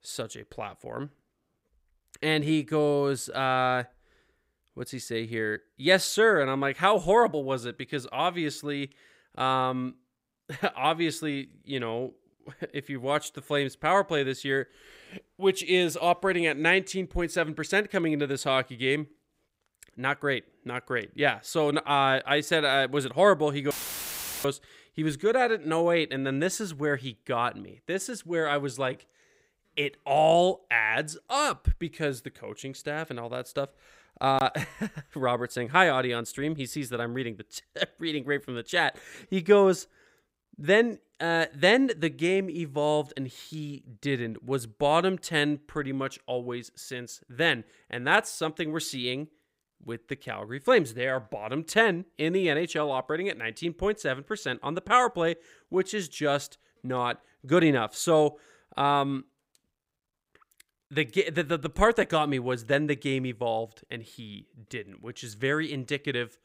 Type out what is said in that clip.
such a platform. And he goes, uh, "What's he say here?" Yes, sir. And I'm like, "How horrible was it?" Because obviously, um, obviously, you know, if you have watched the Flames' power play this year, which is operating at 19.7 percent coming into this hockey game not great not great yeah so uh, i said uh, was it horrible he goes he was good at it in eight and then this is where he got me this is where i was like it all adds up because the coaching staff and all that stuff uh, robert saying hi audion on stream he sees that i'm reading the t- reading right from the chat he goes then uh, then the game evolved and he didn't was bottom 10 pretty much always since then and that's something we're seeing with the Calgary Flames they are bottom 10 in the NHL operating at 19.7% on the power play which is just not good enough. So um the the the part that got me was then the game evolved and he didn't, which is very indicative